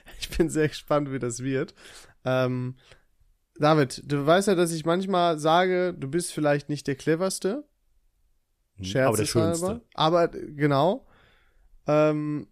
ich bin sehr gespannt, wie das wird. Ähm, David, du weißt ja, dass ich manchmal sage, du bist vielleicht nicht der cleverste, Scherz aber der schönste. Einmal. Aber genau. Ähm,